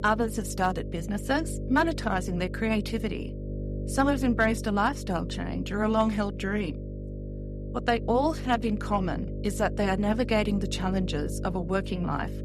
Others have started businesses, monetizing their creativity. Some have embraced a lifestyle change or a long held dream. What they all have in common is that they are navigating the challenges of a working life